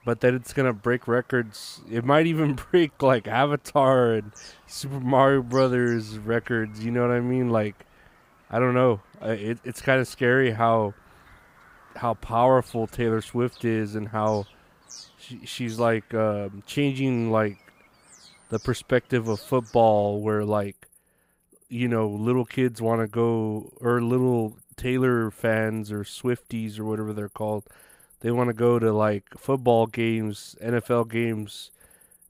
But that it's gonna break records. It might even break like Avatar and Super Mario Brothers records. You know what I mean? Like, I don't know. It, it's kind of scary how how powerful Taylor Swift is, and how she she's like um, changing like the perspective of football, where like you know little kids want to go or little Taylor fans or Swifties or whatever they're called. They want to go to like football games, NFL games